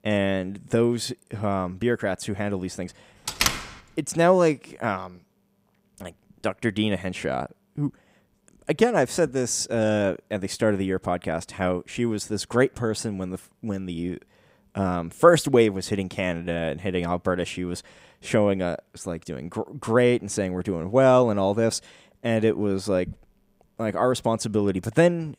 and those um, bureaucrats who handle these things. It's now like, um, like Dr. Dina Henshaw, who, again, I've said this uh, at the start of the year podcast, how she was this great person when the, when the um, first wave was hitting Canada and hitting Alberta. She was showing us like doing great and saying we're doing well and all this and it was like like our responsibility but then